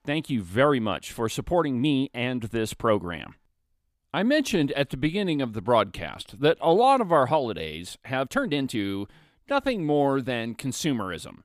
Thank you very much for supporting me and this program. I mentioned at the beginning of the broadcast that a lot of our holidays have turned into nothing more than consumerism.